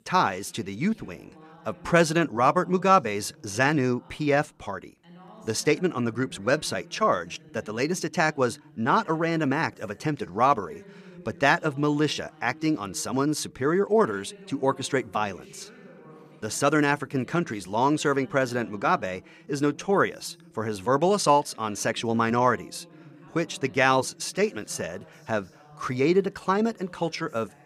ties to the youth wing of President Robert Mugabe's ZANU PF party. The statement on the group's website charged that the latest attack was not a random act of attempted robbery, but that of militia acting on someone's superior orders to orchestrate violence. The Southern African country's long serving President Mugabe is notorious for his verbal assaults on sexual minorities, which the GAL's statement said have created a climate and culture of